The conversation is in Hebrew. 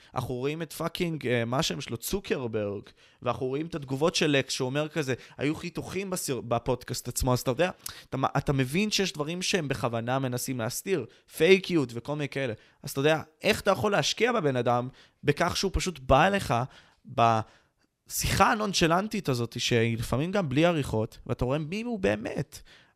אנחנו רואים את פאקינג, uh, מה שם שלו, צוקרברג, ואנחנו רואים את התגובות של לקס, שהוא אומר כזה, היו חיתוכים בסיר... בפודקאסט עצמו, אז אתה יודע, אתה, אתה, אתה, אתה מבין שיש דברים שהם בכוונה מנסים להסתיר, פייקיות וכל מיני כאלה. אז אתה יודע, איך אתה יכול להשקיע בבן אדם בכך שהוא פשוט בא אליך בשיחה הנונשלנטית הזאת, שהיא לפעמים גם בלי עריכות, ואתה רואה מי הוא באמת?